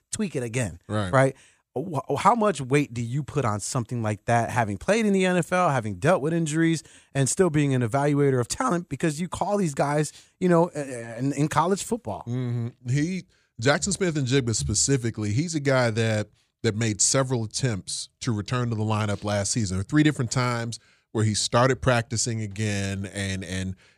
tweak it again. Right. Right. How much weight do you put on something like that? Having played in the NFL, having dealt with injuries, and still being an evaluator of talent, because you call these guys, you know, in, in college football. Mm-hmm. He, Jackson Smith and Jigba specifically, he's a guy that that made several attempts to return to the lineup last season, or three different times where he started practicing again, and and